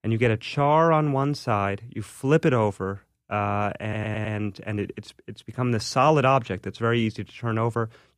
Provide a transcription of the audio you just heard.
And you get a char on one side, you flip it over, uh, and, and it, it's, it's become this solid object that's very easy to turn over.